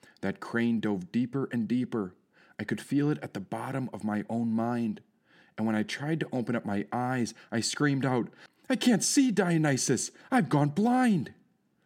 That crane dove deeper and deeper. I could feel it at the bottom of my own mind. And when I tried to open up my eyes, I screamed out, I can't see, Dionysus! I've gone blind!